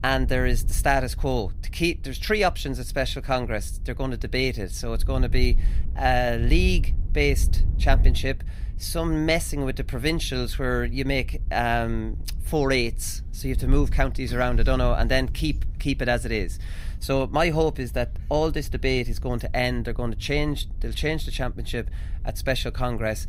and there is the status quo to keep there's three options at special congress they're going to debate it so it's going to be a league Based championship, some messing with the provincials where you make um, four eights, so you have to move counties around. I don't know, and then keep keep it as it is. So my hope is that all this debate is going to end. They're going to change. They'll change the championship at special congress,